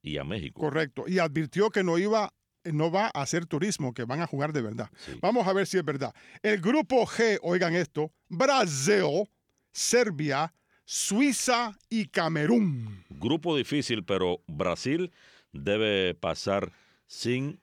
y a México. Correcto, y advirtió que no iba, no va a hacer turismo, que van a jugar de verdad. Sí. Vamos a ver si es verdad. El grupo G, oigan esto, Brasil, Serbia... Suiza y Camerún. Grupo difícil, pero Brasil debe pasar sin